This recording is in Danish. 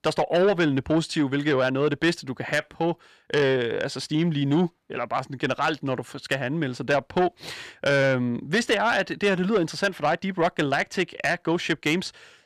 der står overvældende positiv, hvilket jo er noget af det bedste, du kan have på øh, altså Steam lige nu. Eller bare sådan generelt, når du skal have anmeldelser derpå. Øh, hvis det er, at det her det lyder interessant for dig, Deep Rock Galactic af Ghost Ship Games,